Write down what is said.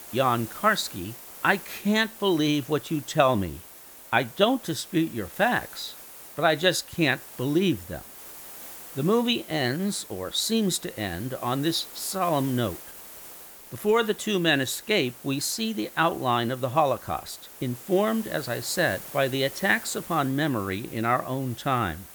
Jan Karski, I can't believe what you tell me. I don't dispute your facts, but I just can't believe them. The movie ends, or seems to end, on this solemn note. Before the two men escape, we see the outline of the Holocaust, informed, as I said, by the attacks upon memory in our own time.